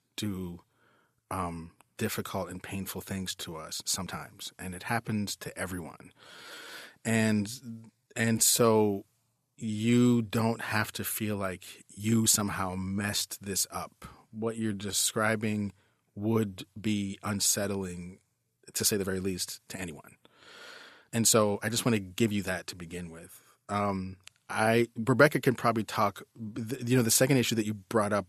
do um difficult and painful things to us sometimes and it happens to everyone and and so you don't have to feel like you somehow messed this up what you're describing would be unsettling to say the very least to anyone and so i just want to give you that to begin with um I Rebecca can probably talk you know the second issue that you brought up